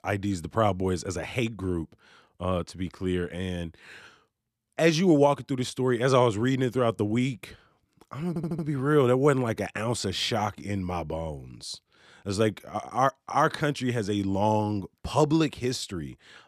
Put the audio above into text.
IDs the Proud Boys as a hate group, uh, to be clear. And as you were walking through the story, as I was reading it throughout the week, I'm gonna be real. There wasn't like an ounce of shock in my bones. It's like our, our country has a long public history